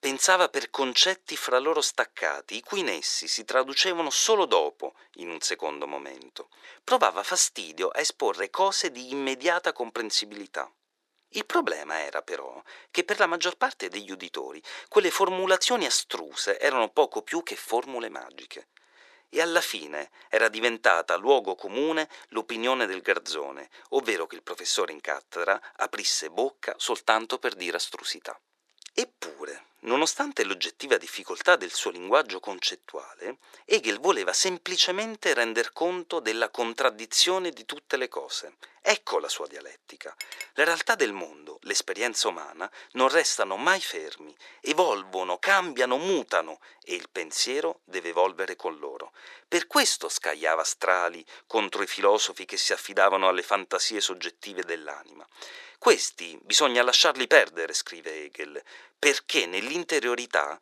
pensava per concetti fra loro staccati, i cui nessi si traducevano solo dopo, in un secondo momento. Provava fastidio a esporre cose di immediata comprensibilità. Il problema era però che per la maggior parte degli uditori quelle formulazioni astruse erano poco più che formule magiche e alla fine era diventata luogo comune l'opinione del garzone, ovvero che il professore in cattedra aprisse bocca soltanto per dire astrusità. Eppure, nonostante l'oggettiva difficoltà del suo linguaggio concettuale, Hegel voleva semplicemente render conto della contraddizione di tutte le cose. Ecco la sua dialettica. La realtà del mondo, l'esperienza umana non restano mai fermi, evolvono, cambiano, mutano e il pensiero deve evolvere con loro. Per questo scagliava strali contro i filosofi che si affidavano alle fantasie soggettive dell'anima. Questi bisogna lasciarli perdere, scrive Hegel, perché nell'interiorità